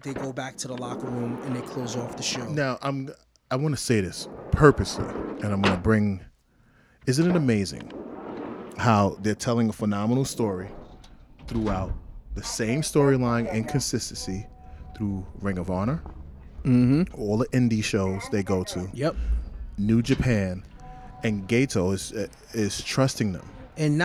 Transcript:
they go back to the locker room and they close off the show. Now I'm I want to say this purposely, and I'm going to bring: Isn't it amazing how they're telling a phenomenal story throughout the same storyline and consistency through Ring of Honor, mm-hmm. all the indie shows they go to, Yep. New Japan. And Gato is is trusting them, and